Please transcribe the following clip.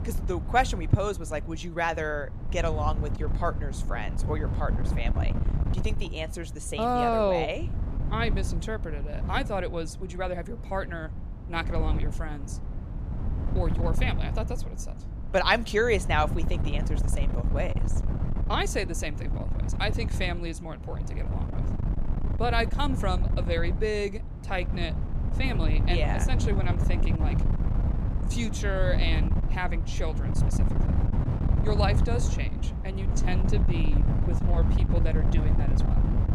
the question we posed was like, would you rather get along with your partner's friends or your partner's family? Do you think the answer is the same oh, the other way? I misinterpreted it. I thought it was, would you rather have your partner not get along with your friends or your family? I thought that's what it said. But I'm curious now if we think the answer is the same both ways. I say the same thing both ways. I think family is more important to get along with. But I come from a very big, tight knit family. And yeah. essentially, when I'm thinking like future and having children specifically, your life does change and you tend to be with more people that are doing that as well.